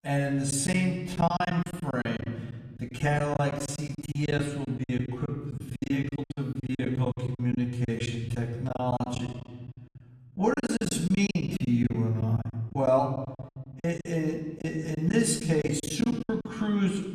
and in the same time frame the Cadillac CTS will be equipped with vehicle to vehicle communication technology. What does this mean to you and I? Well, in this case super cruise